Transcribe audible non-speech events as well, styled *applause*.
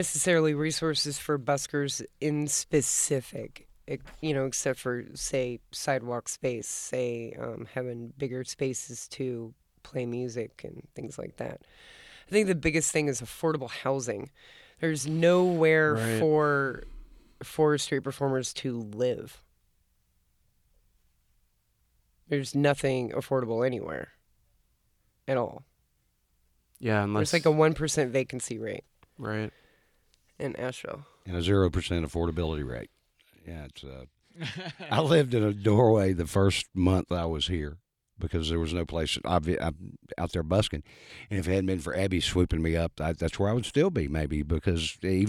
resources for buskers in specific, you know, except for say sidewalk space, say um, having bigger spaces to play music and things like that i think the biggest thing is affordable housing there's nowhere right. for, for street performers to live there's nothing affordable anywhere at all yeah unless it's like a 1% vacancy rate right in asheville and a 0% affordability rate yeah it's a... uh *laughs* i lived in a doorway the first month i was here because there was no place I, I, out there busking, and if it hadn't been for Abby swooping me up, I, that's where I would still be. Maybe because